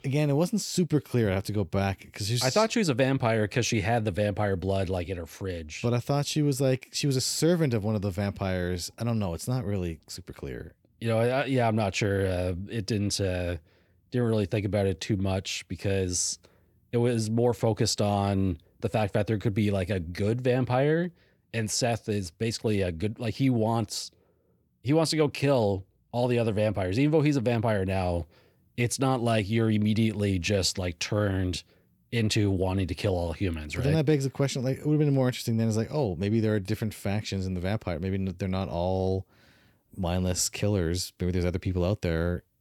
Again, it wasn't super clear. I have to go back. Cause she was, I thought she was a vampire cause she had the vampire blood like in her fridge. But I thought she was like, she was a servant of one of the vampires. I don't know. It's not really super clear. You know? I, yeah. I'm not sure. Uh, it didn't, uh, didn't really think about it too much because it was more focused on the fact that there could be like a good vampire and seth is basically a good like he wants he wants to go kill all the other vampires even though he's a vampire now it's not like you're immediately just like turned into wanting to kill all humans but right Then that begs the question like it would have been more interesting then is like oh maybe there are different factions in the vampire maybe they're not all mindless killers maybe there's other people out there